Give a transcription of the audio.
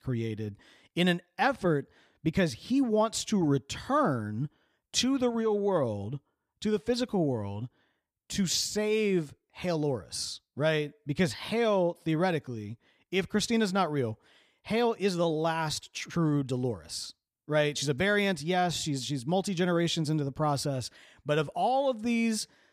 created in an effort because he wants to return to the real world to the physical world to save hale loris right because hale theoretically if christina's not real hale is the last true dolores right she's a variant yes she's she's multi-generations into the process but of all of these